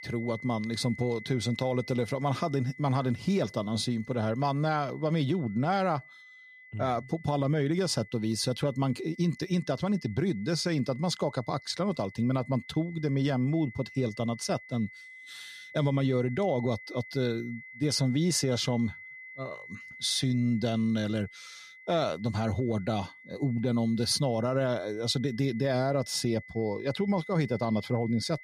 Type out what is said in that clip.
tro att man liksom på tusentalet eller framåt, man, man hade en helt annan syn på det här. Man var mer jordnära mm. på, på alla möjliga sätt och vis. Så jag tror att man inte, inte att man inte brydde sig, inte att man skakade på axlarna och allting, men att man tog det med jämnmod på ett helt annat sätt än, än vad man gör idag. Och att, att det som vi ser som uh, synden eller de här hårda orden om det snarare, alltså det, det, det är att se på, jag tror man ska hitta ett annat förhållningssätt